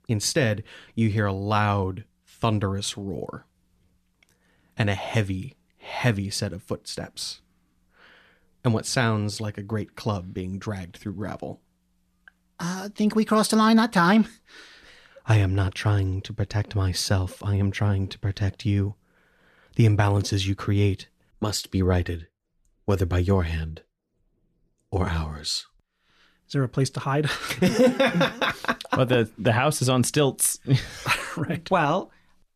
Instead, you hear a loud, thunderous roar, and a heavy, heavy set of footsteps, and what sounds like a great club being dragged through gravel. I think we crossed a line that time. I am not trying to protect myself. I am trying to protect you. The imbalances you create must be righted, whether by your hand or ours there a place to hide. But well, the the house is on stilts. right. Well,